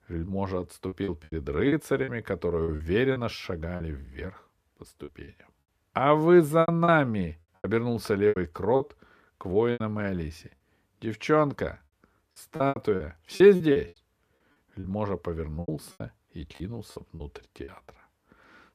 вельможа отступил перед рыцарями, которые уверенно шагали вверх по ступеням. — А вы за нами! — обернулся левый крот к воинам и Алисе. — Девчонка! Статуя! Все здесь! Вельможа повернулся и тянулся внутрь театра.